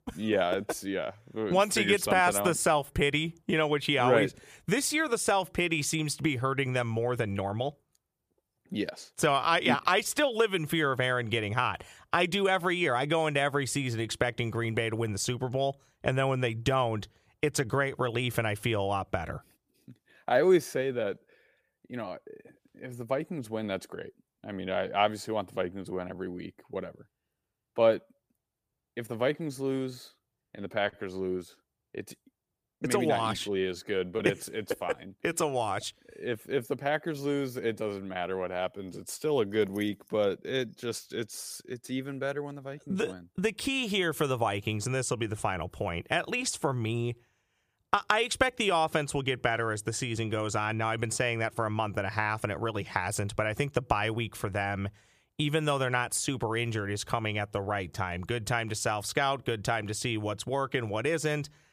It, yeah. It's, yeah. We'll Once he gets past out. the self pity, you know, which he always. Right. This year, the self pity seems to be hurting them more than normal. Yes. So I, yeah, I still live in fear of Aaron getting hot. I do every year. I go into every season expecting Green Bay to win the Super Bowl. And then when they don't, it's a great relief and I feel a lot better. I always say that, you know, if the Vikings win, that's great. I mean, I obviously want the Vikings to win every week, whatever. But. If the Vikings lose and the Packers lose, it's maybe it's a washly is good, but it's, it's fine. it's a wash. If if the Packers lose, it doesn't matter what happens. It's still a good week, but it just it's it's even better when the Vikings the, win. The key here for the Vikings and this will be the final point. At least for me, I I expect the offense will get better as the season goes on. Now I've been saying that for a month and a half and it really hasn't, but I think the bye week for them even though they're not super injured is coming at the right time good time to self scout good time to see what's working what isn't